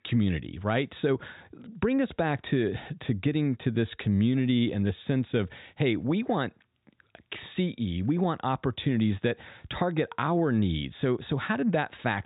community right so bring us back to to getting to this community and the sense of hey we want c-e we want opportunities that target our needs so so how did that